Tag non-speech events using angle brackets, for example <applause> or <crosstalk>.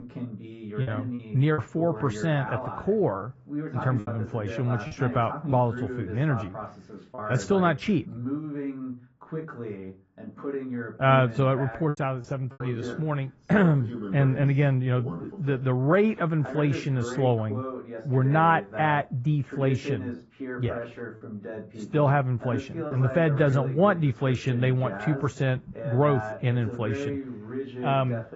you know, near 4% at the core in terms of inflation once you strip out volatile food and energy. That's still not cheap. Uh, so it reports out at 7.30 this morning. <clears throat> and, and again, you know, the, the rate of inflation is slowing. We're not at deflation yet. Still have inflation. And the Fed doesn't want deflation. They want 2% growth in inflation. Um,